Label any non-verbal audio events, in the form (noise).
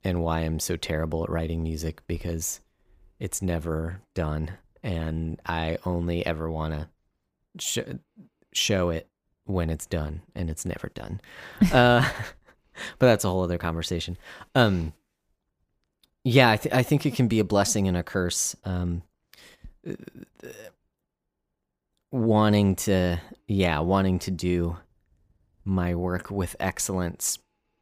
and why I'm so terrible at writing music because it's never done. And I only ever want to sh- show it when it's done, and it's never done. Uh, (laughs) but that's a whole other conversation. Um, yeah, I, th- I think it can be a blessing and a curse um, uh, wanting to, yeah, wanting to do my work with excellence